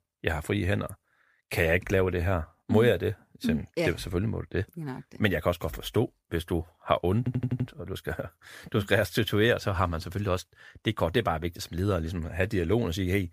jeg har frie hænder, kan jeg ikke lave det her må jeg det? Så mm, yeah. det var Selvfølgelig må det. Yeah, nok, det. Men jeg kan også godt forstå, hvis du har ondt, og du skal du skal restituere, så har man selvfølgelig også det er godt. Det er bare vigtigt som leder at ligesom have dialog og sige, hey, yeah.